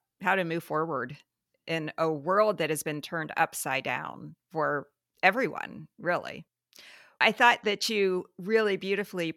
how to move forward in a world that has been turned upside down for everyone, really. I thought that you really beautifully